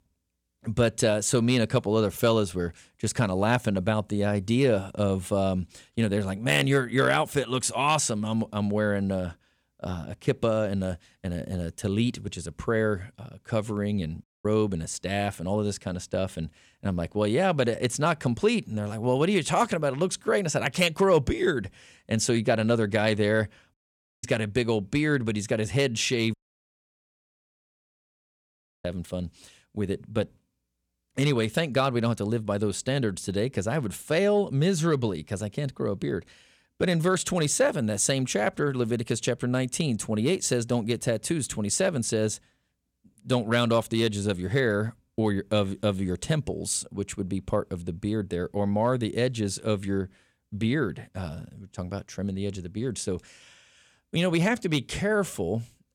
but uh, so me and a couple other fellas were just kind of laughing about the idea of um, you know they're like man your, your outfit looks awesome I'm, I'm wearing uh uh, a kippah and a and a, a talit, which is a prayer uh, covering, and robe and a staff and all of this kind of stuff. And, and I'm like, well, yeah, but it's not complete. And they're like, well, what are you talking about? It looks great. And I said, I can't grow a beard. And so you got another guy there. he's got a big old beard, but he's got his head shaved, having fun with it. But anyway, thank God we don't have to live by those standards today, because I would fail miserably, because I can't grow a beard. But in verse 27, that same chapter, Leviticus chapter 19, 28 says, Don't get tattoos. 27 says, Don't round off the edges of your hair or your, of, of your temples, which would be part of the beard there, or mar the edges of your beard. Uh, we're talking about trimming the edge of the beard. So, you know, we have to be careful.